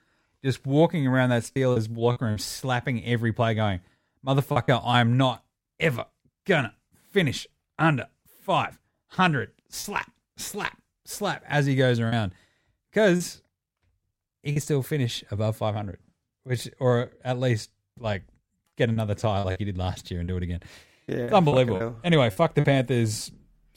just walking around that Steelers' locker room slapping every play going, Motherfucker, I'm not ever going to finish under 500. Slap, slap slap as he goes around cuz he can still finish above 500 which or at least like get another tie like he did last year and do it again yeah it's unbelievable anyway fuck the Panthers